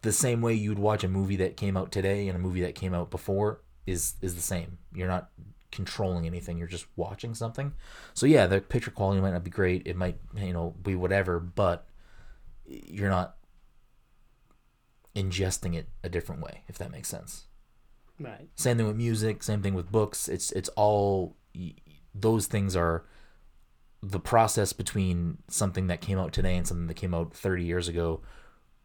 the same way you'd watch a movie that came out today and a movie that came out before is is the same you're not controlling anything you're just watching something so yeah the picture quality might not be great it might you know be whatever but you're not ingesting it a different way, if that makes sense. Right. Same thing with music, same thing with books. It's, it's all, those things are, the process between something that came out today and something that came out 30 years ago